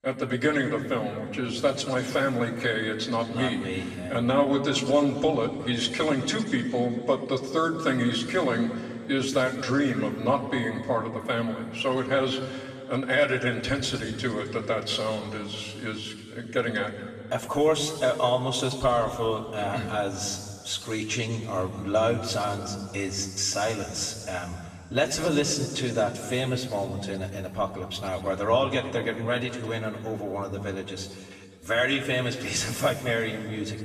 at the beginning of the film, which is "That's my family, Kay. It's not, not me. me yeah. And now with this one bullet, he's killing two people, but the third thing he's killing is that dream of not being part of the family. So it has an added intensity to it that that sound is is getting at. Of course, uh, almost as powerful uh, as screeching or loud sounds is silence. Um, let's have a listen to that famous moment in, in Apocalypse Now, where they're all get they're getting ready to go in and over one of the villages. Very famous piece of Wagnerian music